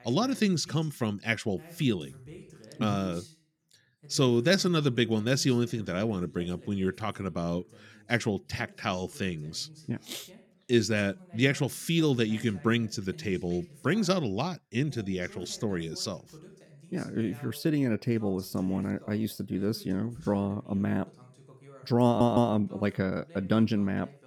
a lot of things come from actual feeling mm-hmm. uh so that's another big one that's the only thing that i want to bring up when you're talking about actual tactile things yeah is that the actual feel that you can bring to the table brings out a lot into the actual story itself yeah, if you're sitting at a table with someone, I, I used to do this, you know, draw a map, draw a, like a, a dungeon map